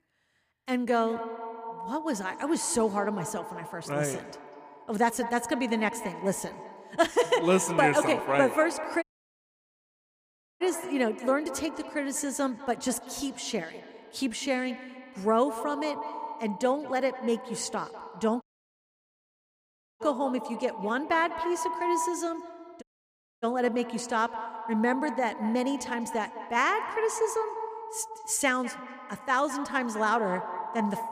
and go. What was I? I was so hard on myself when I first right. listened. Oh, that's a, that's gonna be the next thing. Listen, listen but, to yourself, okay. right? But first, criticize. You know, learn to take the criticism, but just keep sharing, keep sharing, grow from it, and don't let it make you stop. Don't go home if you get one bad piece of criticism. Don't let it make you stop. Remember that many times that bad criticism st- sounds a thousand times louder than the